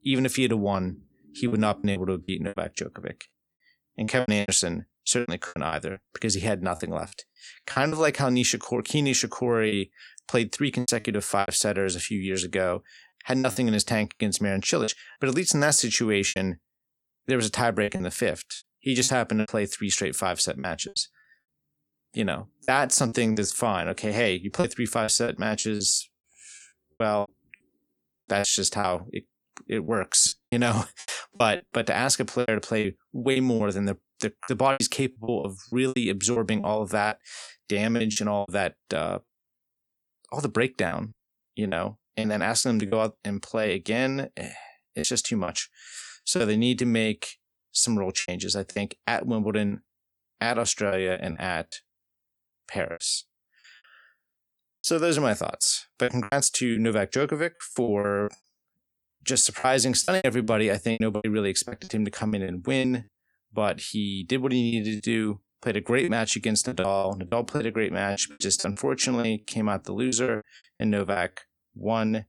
even if he had won he would not have been able to have beat novak djokovic and kevin anderson certainly couldn't either because he had nothing left kind of like how nisha korkini-shikori played three consecutive five setters a few years ago had nothing in his tank against Marin Cilic, but at least in that situation, there was a tiebreak in the fifth. He just happened to play three straight five-set matches. You know that's something that's fine. Okay, hey, you play three five-set matches. Well, that's just how it it works, you know. But but to ask a player to play way more than the the, the body's capable of really absorbing all of that damage and all of that uh all the breakdown, you know. And then asking them to go out and play again, eh, it's just too much. So they need to make some role changes, I think, at Wimbledon, at Australia, and at Paris. So those are my thoughts. But congrats to Novak Djokovic for just surprising, stunning everybody. I think nobody really expected him to come in and win, but he did what he needed to do, played a great match against Nadal. Nadal played a great match, but just unfortunately came out the loser, and Novak won